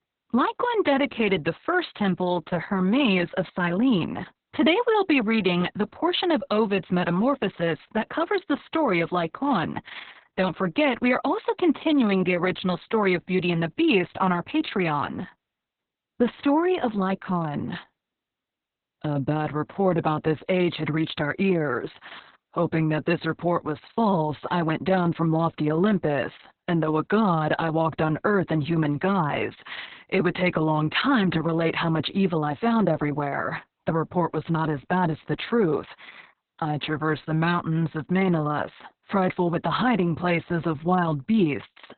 lycon dedicated the first temple to hermes of cyllene. today we'll be reading the portion of ovid's metamorphosis that covers the story of lycon don't forget we are also continuing the original story of beauty and the beast on our patreon the story of lycon a bad report about this age had reached our ears. Hoping that this report was false, I went down from lofty Olympus, and though a god, I walked on earth in human guise. It would take a long time to relate how much evil I found everywhere. The report was not as bad as the truth. I traversed the mountains of Menelus, frightful with the hiding places of wild beasts,